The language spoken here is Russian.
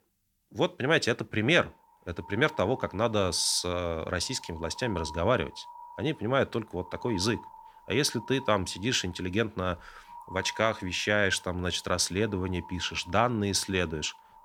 вот, понимаете, это пример. Это пример того, как надо с российскими властями разговаривать. Они понимают только вот такой язык. А если ты там сидишь интеллигентно в очках, вещаешь, там, значит, расследование пишешь, данные исследуешь,